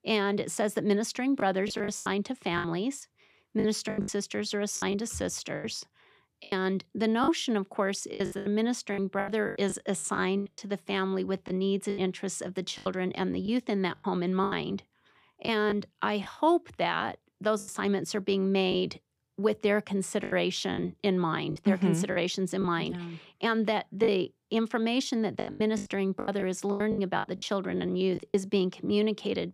and it says that ministering brothers are assigned to families, ministering sisters are assigned to sisters. And the notion, of course, is that a ministering brother is assigned to the family with the needs and interests of the children and the youth in that home in mind. And I hope that those assignments are being made. With their consideration in mind, their mm-hmm. considerations in mind. Yeah. And that the information that that ministering brother is learning about the children and youth is being communicated